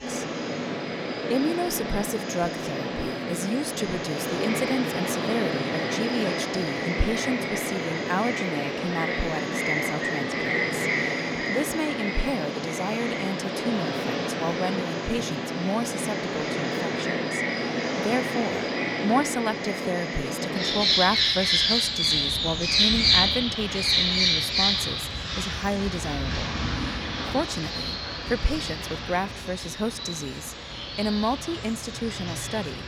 Immunosuppressive drug therapy is used to reduce the incidence and severity of GVHD in patients receiving allogeneic hematopoietic stem cell transplants. This may impair the desired anti tumor effects while rendering patients more susceptible to infections. Therefore, more selective therapies to control graft versus host disease while retaining advantageous immune responses is highly desirable. Fortunately, for patients with graft versus host disease, in a multi institutional study,